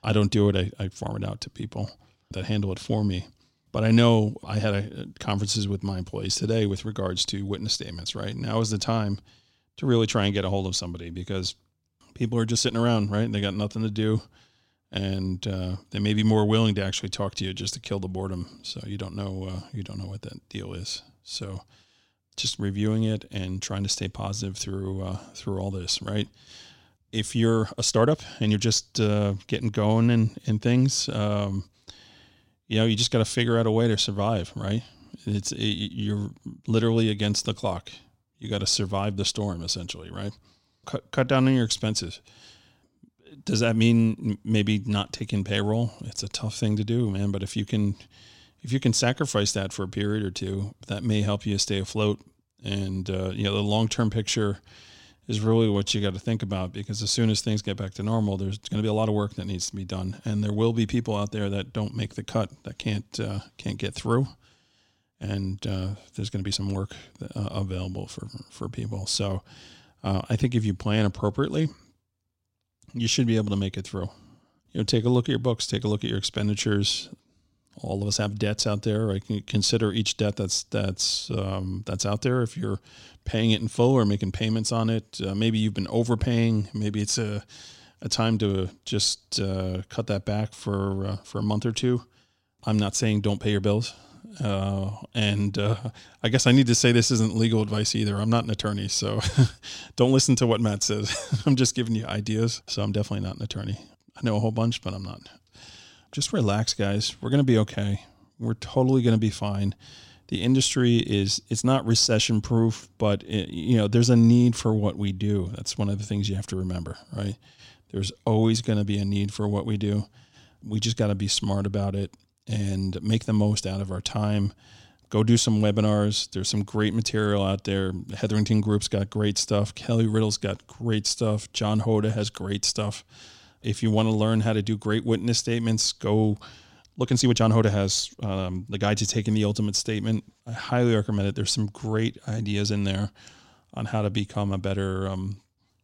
i don't do it i, I form it out to people that handle it for me but i know i had a, a conferences with my employees today with regards to witness statements right now is the time to really try and get a hold of somebody because people are just sitting around right and they got nothing to do and uh, they may be more willing to actually talk to you just to kill the boredom so you don't know uh, you don't know what that deal is so just reviewing it and trying to stay positive through uh, through all this, right? If you're a startup and you're just uh, getting going and and things, um, you know, you just got to figure out a way to survive, right? It's it, you're literally against the clock. You got to survive the storm, essentially, right? Cut, cut down on your expenses. Does that mean maybe not taking payroll? It's a tough thing to do, man. But if you can. If you can sacrifice that for a period or two, that may help you stay afloat. And uh, you know, the long-term picture is really what you got to think about. Because as soon as things get back to normal, there's going to be a lot of work that needs to be done. And there will be people out there that don't make the cut, that can't uh, can't get through. And uh, there's going to be some work that, uh, available for for people. So uh, I think if you plan appropriately, you should be able to make it through. You know, take a look at your books, take a look at your expenditures all of us have debts out there I can consider each debt that's that's um, that's out there if you're paying it in full or making payments on it uh, maybe you've been overpaying maybe it's a a time to just uh, cut that back for uh, for a month or two I'm not saying don't pay your bills uh, and uh, I guess I need to say this isn't legal advice either I'm not an attorney so don't listen to what Matt says I'm just giving you ideas so I'm definitely not an attorney I know a whole bunch but I'm not just relax, guys. We're gonna be okay. We're totally gonna to be fine. The industry is—it's not recession-proof, but it, you know, there's a need for what we do. That's one of the things you have to remember, right? There's always gonna be a need for what we do. We just got to be smart about it and make the most out of our time. Go do some webinars. There's some great material out there. Hetherington Group's got great stuff. Kelly Riddle's got great stuff. John Hoda has great stuff. If you want to learn how to do great witness statements, go look and see what John Hoda has—the um, guide to taking the ultimate statement. I highly recommend it. There's some great ideas in there on how to become a better, a um,